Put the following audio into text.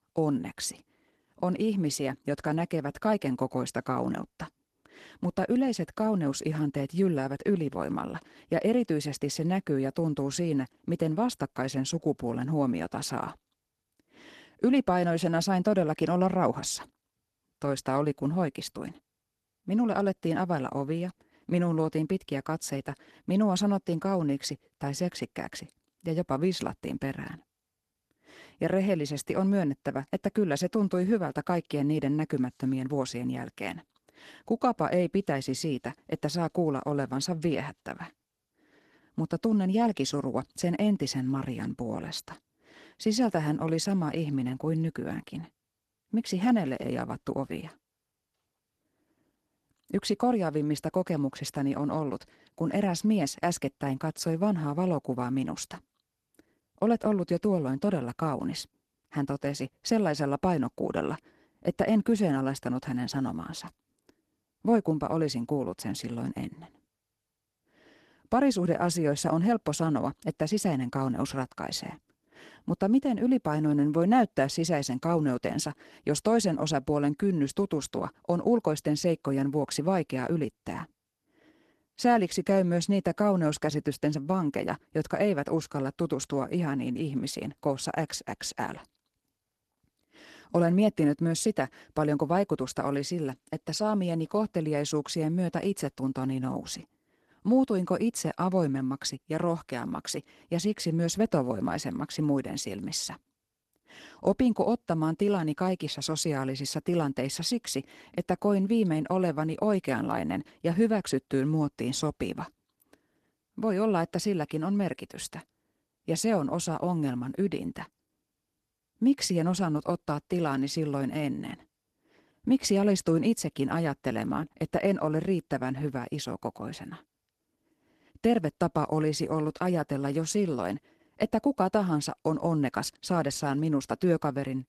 onneksi. On ihmisiä, jotka näkevät kaiken kokoista kauneutta. Mutta yleiset kauneusihanteet jylläävät ylivoimalla, ja erityisesti se näkyy ja tuntuu siinä, miten vastakkaisen sukupuolen huomiota saa. Ylipainoisena sain todellakin olla rauhassa. Toista oli, kun hoikistuin. Minulle alettiin avella ovia, minuun luotiin pitkiä katseita, minua sanottiin kauniiksi tai seksikkääksi, ja jopa vislattiin perään. Ja rehellisesti on myönnettävä, että kyllä se tuntui hyvältä kaikkien niiden näkymättömien vuosien jälkeen. Kukapa ei pitäisi siitä, että saa kuulla olevansa viehättävä. Mutta tunnen jälkisurua sen entisen Marian puolesta. Sisältä hän oli sama ihminen kuin nykyäänkin. Miksi hänelle ei avattu ovia? Yksi korjaavimmista kokemuksistani on ollut, kun eräs mies äskettäin katsoi vanhaa valokuvaa minusta. Olet ollut jo tuolloin todella kaunis, hän totesi sellaisella painokkuudella, että en kyseenalaistanut hänen sanomaansa. Voi kumpa olisin kuullut sen silloin ennen. Parisuhdeasioissa on helppo sanoa, että sisäinen kauneus ratkaisee. Mutta miten ylipainoinen voi näyttää sisäisen kauneutensa, jos toisen osapuolen kynnys tutustua on ulkoisten seikkojen vuoksi vaikea ylittää? Sääliksi käy myös niitä kauneuskäsitystensä vankeja, jotka eivät uskalla tutustua ihaniin ihmisiin koossa XXL. Olen miettinyt myös sitä, paljonko vaikutusta oli sillä, että saamieni kohteliaisuuksien myötä itsetuntoni nousi. Muutuinko itse avoimemmaksi ja rohkeammaksi ja siksi myös vetovoimaisemmaksi muiden silmissä? Opinko ottamaan tilani kaikissa sosiaalisissa tilanteissa siksi, että koin viimein olevani oikeanlainen ja hyväksyttyyn muottiin sopiva? Voi olla, että silläkin on merkitystä. Ja se on osa ongelman ydintä. Miksi en osannut ottaa tilani silloin ennen? Miksi alistuin itsekin ajattelemaan, että en ole riittävän hyvä isokokoisena? Tervetapa olisi ollut ajatella jo silloin, että kuka tahansa on onnekas saadessaan minusta työkaverin,